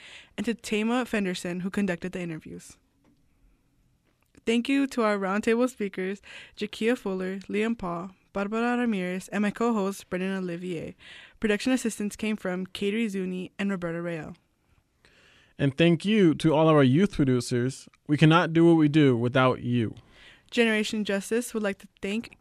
and to Tama Fenderson, who conducted the interviews. Thank you to our roundtable speakers, Jakia Fuller, Liam Paul, Barbara Ramirez and my co host, Brendan Olivier. Production assistance came from Katie Zuni and Roberta Rao. And thank you to all of our youth producers. We cannot do what we do without you. Generation Justice would like to thank